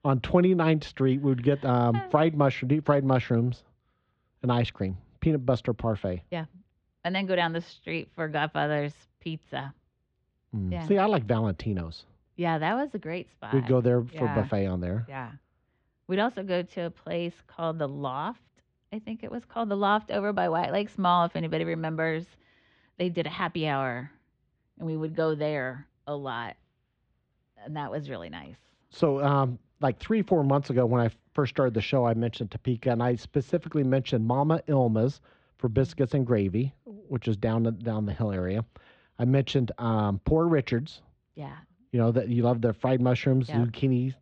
on 29th Street. We would get um, fried mushrooms, deep fried mushrooms, and ice cream, peanut buster parfait. Yeah. And then go down the street for Godfather's pizza. Mm. Yeah. See, I like Valentino's. Yeah, that was a great spot. We'd go there for yeah. buffet on there. Yeah. We'd also go to a place called The Loft. I think it was called The Loft over by White Lake Small, if anybody remembers. They did a happy hour and we would go there a lot. And that was really nice. So, um like three, four months ago when I first started the show, I mentioned Topeka and I specifically mentioned Mama Ilma's for biscuits and gravy, which is down, down the hill area. I mentioned um Poor Richards. Yeah you know that you love the fried mushrooms yeah. zucchini,